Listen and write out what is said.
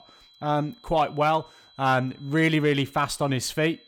um, quite well. Um, really, really fast on his feet.